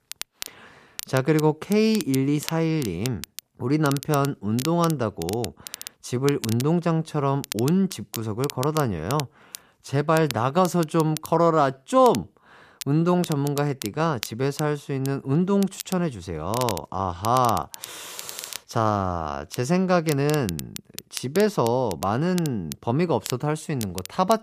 자, 그리고 K1241님, 우리 남편 운동한다고 집을 운동장처럼 온 집구석을 걸어 다녀요. 제발 나가서 좀 걸어라, 좀! 운동 전문가 혜띠가 집에서 할수 있는 운동 추천해 주세요. 아하. 자, 제 생각에는 집에서 많은 범위가 없어도 할수 있는 거,